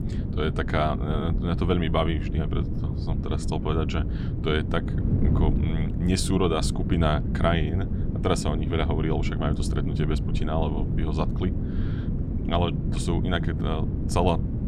to je taká, mňa to, to veľmi baví vždy, aj preto som teraz chcel povedať, že to je tak ako m, nesúroda skupina krajín, a teraz sa o nich veľa hovorí, alebo však majú to stretnutie bez Putina, lebo by ho zatkli. Ale to sú inak, celá